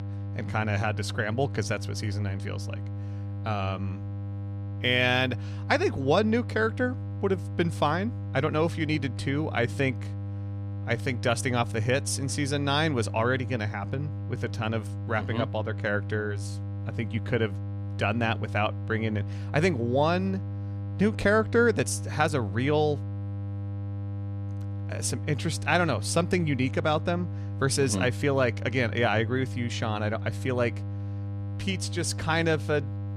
and kind of had to scramble because that's what season nine feels like. Um, and I think one new character would have been fine. I don't know if you needed two. I think. I think dusting off the hits in season nine was already going to happen with a ton of wrapping mm-hmm. up all their characters. I think you could have done that without bringing in. I think one new character that has a real uh, some interest. I don't know something unique about them. Versus, mm-hmm. I feel like again, yeah, I agree with you, Sean. I don't. I feel like Pete's just kind of a